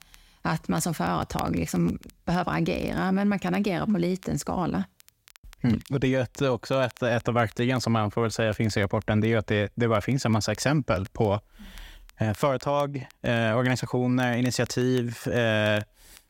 att man som företag liksom behöver agera, men man kan agera på liten skala. Mm. Och Det är också ett, ett av verktygen som man får väl säga finns i rapporten, det är att det, det bara finns en massa exempel på eh, företag, eh, organisationer, initiativ,